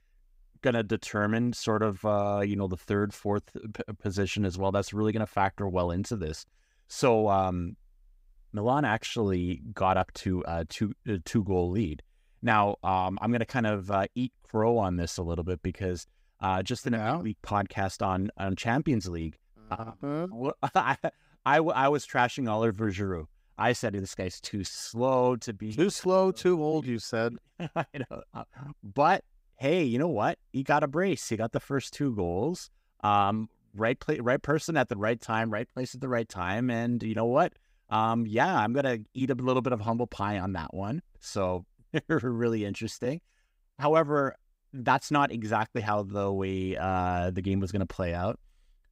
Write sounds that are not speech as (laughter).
going to determine sort of uh, you know the third fourth p- position as well. That's really going to factor well into this. So um, Milan actually got up to uh, two, a two two goal lead. Now um, I'm going to kind of uh, eat crow on this a little bit because. Uh, just in a yeah. week podcast on, on Champions League. Uh, uh-huh. I, I, I was trashing all over Giroud. I said, this guy's too slow to be... Too, too slow, old, too old, you said. (laughs) I know. But, hey, you know what? He got a brace. He got the first two goals. Um, right, play, right person at the right time, right place at the right time. And you know what? Um, yeah, I'm going to eat a little bit of humble pie on that one. So, (laughs) really interesting. However, that's not exactly how the way uh, the game was going to play out